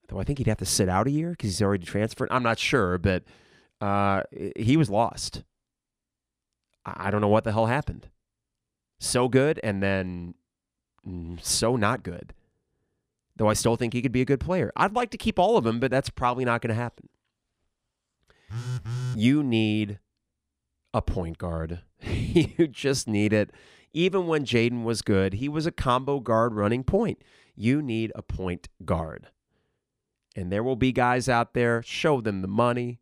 I think he'd have to sit out a year because he's already transferred. I'm not sure, but uh, he was lost. I don't know what the hell happened. So good and then so not good. Though I still think he could be a good player. I'd like to keep all of them, but that's probably not going to happen. You need a point guard. you just need it. Even when Jaden was good, he was a combo guard running point. You need a point guard. And there will be guys out there, show them the money,